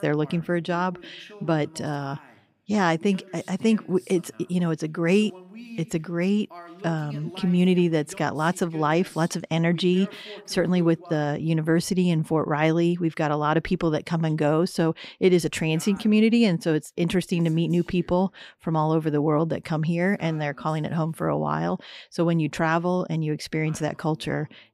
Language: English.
they're looking for a job. But uh, yeah, I think I, I think it's you know it's a great, it's a great. Um, community that's got lots of life, lots of energy. Certainly, with the university in Fort Riley, we've got a lot of people that come and go. So, it is a transient community. And so, it's interesting to meet new people from all over the world that come here and they're calling it home for a while. So, when you travel and you experience that culture,